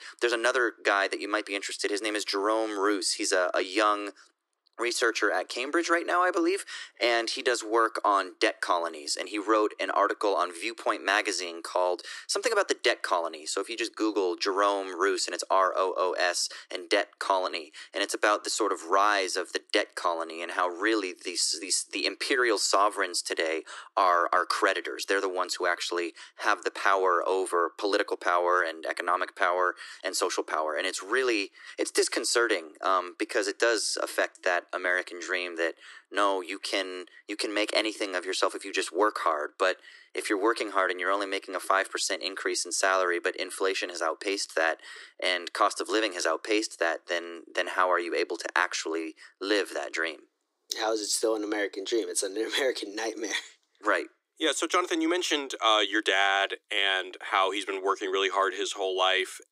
there's another guy that you might be interested. His name is Jerome Roos. He's a, a young. Researcher at Cambridge right now, I believe, and he does work on debt colonies. And he wrote an article on Viewpoint Magazine called something about the debt colony. So if you just Google Jerome Roos and it's R O O S and debt colony, and it's about the sort of rise of the debt colony and how really these these the imperial sovereigns today are are creditors. They're the ones who actually have the power over political power and economic power and social power. And it's really it's disconcerting um, because it does affect that. American dream that no you can you can make anything of yourself if you just work hard but if you're working hard and you're only making a 5% increase in salary but inflation has outpaced that and cost of living has outpaced that then then how are you able to actually live that dream how is it still an american dream it's an american nightmare right yeah. So, Jonathan, you mentioned uh, your dad and how he's been working really hard his whole life,